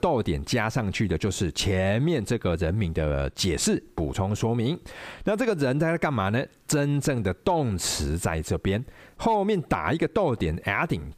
逗点加上去的，就是前面这个人名的解释、补充说明。那这个人他在干嘛呢？真正的动词在这边，后面打一个逗点，adding，